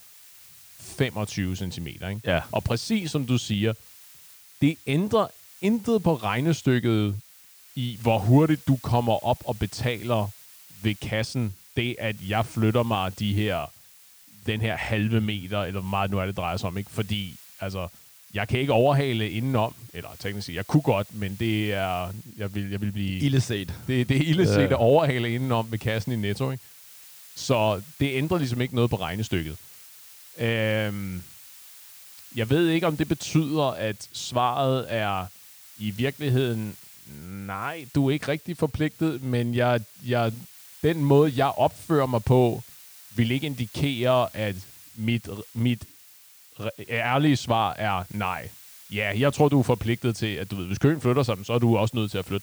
25 cm. Ja. Og præcis som du siger, det ændrer intet på regnestykket i, hvor hurtigt du kommer op og betaler ved kassen, det at jeg flytter mig de her, den her halve meter, eller meget nu er det drejer sig om, ikke? fordi altså, jeg kan ikke overhale indenom, eller teknisk, jeg kunne godt, men det er, jeg vil, jeg vil blive, ilde set. Det, det, er illeset øh. set at overhale indenom ved kassen i Netto. Ikke? Så det ændrer ligesom ikke noget på regnestykket jeg ved ikke, om det betyder, at svaret er i virkeligheden, nej, du er ikke rigtig forpligtet, men jeg, jeg, den måde, jeg opfører mig på, vil ikke indikere, at mit, mit, ærlige svar er nej. Ja, jeg tror, du er forpligtet til, at du ved, hvis køen flytter sig, så er du også nødt til at